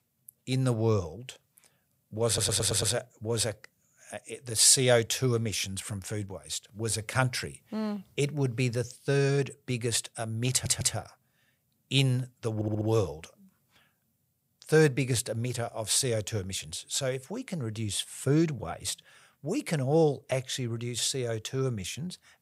in the world was a, was a the CO2 emissions from food waste was a country. Mm. It would be the third biggest emitter in the world. Third biggest emitter of CO2 emissions. So if we can reduce food waste, we can all actually reduce CO2 emissions